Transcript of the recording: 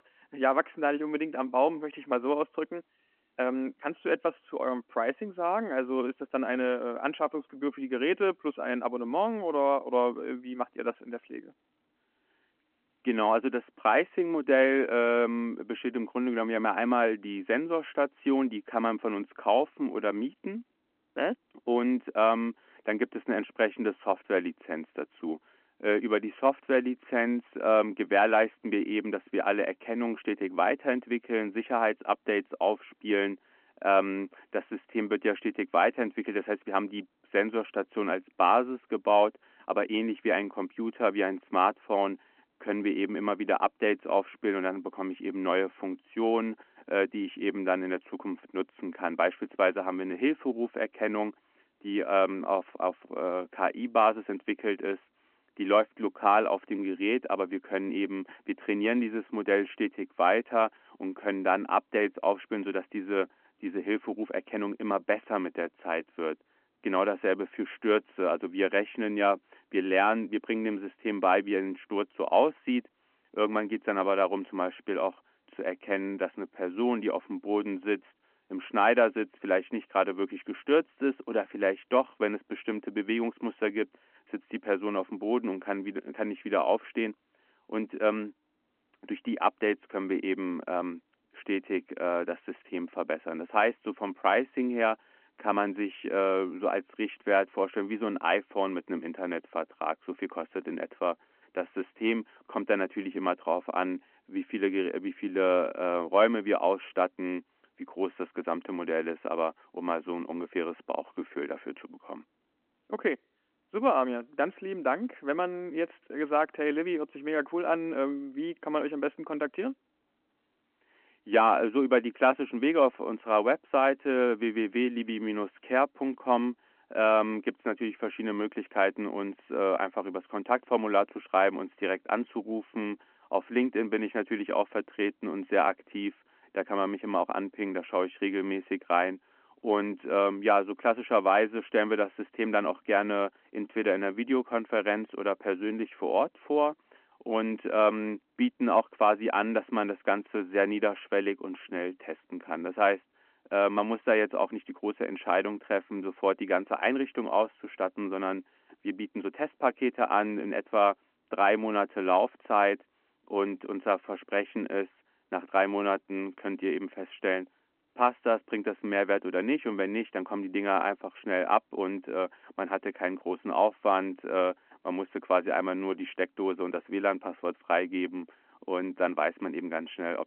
ja, wachsen da nicht unbedingt am Baum, möchte ich mal so ausdrücken. Ähm, kannst du etwas zu eurem Pricing sagen? Also ist das dann eine Anschaffungsgebühr für die Geräte plus ein Abonnement oder, oder wie macht ihr das in der Pflege? Genau, also das Pricing-Modell ähm, besteht im Grunde genommen, wir haben ja einmal die Sensorstation, die kann man von uns kaufen oder mieten. Äh? Und ähm, dann gibt es eine entsprechende Softwarelizenz dazu. Äh, über die Softwarelizenz ähm, gewährleisten wir eben, dass wir alle Erkennung stetig weiterentwickeln, Sicherheitsupdates aufspielen. Ähm, das System wird ja stetig weiterentwickelt. Das heißt, wir haben die Sensorstation als Basis gebaut, aber ähnlich wie ein Computer, wie ein Smartphone. Können wir eben immer wieder Updates aufspielen und dann bekomme ich eben neue Funktionen, äh, die ich eben dann in der Zukunft nutzen kann. Beispielsweise haben wir eine Hilferuferkennung, die ähm, auf, auf äh, KI-Basis entwickelt ist. Die läuft lokal auf dem Gerät, aber wir können eben, wir trainieren dieses Modell stetig weiter und können dann Updates aufspielen, sodass diese, diese Hilferuferkennung immer besser mit der Zeit wird. Genau dasselbe für Stürze. Also wir rechnen ja, wir lernen, wir bringen dem System bei, wie ein Sturz so aussieht. Irgendwann geht es dann aber darum, zum Beispiel auch zu erkennen, dass eine Person, die auf dem Boden sitzt, im Schneider sitzt, vielleicht nicht gerade wirklich gestürzt ist oder vielleicht doch, wenn es bestimmte Bewegungsmuster gibt, sitzt die Person auf dem Boden und kann, wieder, kann nicht wieder aufstehen. Und ähm, durch die Updates können wir eben ähm, stetig äh, das System verbessern. Das heißt so vom Pricing her kann man sich äh, so als Richtwert vorstellen, wie so ein iPhone mit einem Internetvertrag, so viel kostet in etwa das System, kommt dann natürlich immer drauf an, wie viele, Ger- wie viele äh, Räume wir ausstatten, wie groß das gesamte Modell ist, aber um mal so ein ungefähres Bauchgefühl dafür zu bekommen. Okay, super, Amir. Ganz lieben Dank. Wenn man jetzt gesagt, hey, Livy, hört sich mega cool an, äh, wie kann man euch am besten kontaktieren? Ja, also über die klassischen Wege auf unserer Webseite www.levy-care.com ähm, gibt es natürlich verschiedene Möglichkeiten, uns äh, einfach über das Kontaktformular zu schreiben, uns direkt anzurufen. Auf LinkedIn bin ich natürlich auch vertreten und sehr aktiv. Da kann man mich immer auch anpingen, da schaue ich regelmäßig rein. Und ähm, ja, so also klassischerweise stellen wir das System dann auch gerne entweder in einer Videokonferenz oder persönlich vor Ort vor und ähm, bieten auch quasi an, dass man das Ganze sehr niederschwellig und schnell testen kann. Das heißt, äh, man muss da jetzt auch nicht die große Entscheidung treffen, sofort die ganze Einrichtung auszustatten, sondern wir bieten so Testpakete an in etwa drei Monate Laufzeit und unser Versprechen ist, nach drei Monaten könnt ihr eben feststellen, Passt das, bringt das einen Mehrwert oder nicht? Und wenn nicht, dann kommen die Dinger einfach schnell ab und äh, man hatte keinen großen Aufwand. Äh, man musste quasi einmal nur die Steckdose und das WLAN-Passwort freigeben und dann weiß man eben ganz schnell,